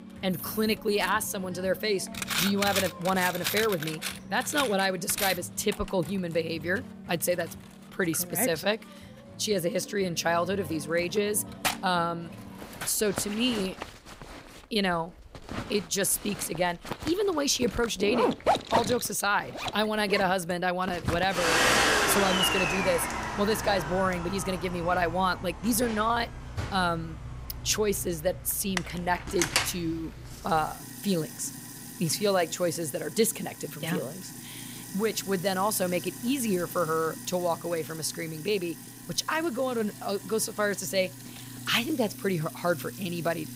and clinically asked someone to their face, "Do you aff- want to have an affair with me?" That's not what I would describe as typical human behavior. I'd say that's pretty Correct. specific. She has a history in childhood of these rages. Um, so to me, you know, it just speaks again, even the way she approached dating. All jokes aside, I want to get a husband, I want to whatever. So I'm just going to do this. Well, this guy's boring, but he's going to give me what I want. Like these are not um, choices that seem connected to uh, feelings these feel like choices that are disconnected from yeah. feelings which would then also make it easier for her to walk away from a screaming baby which i would go out and go so far as to say i think that's pretty hard for anybody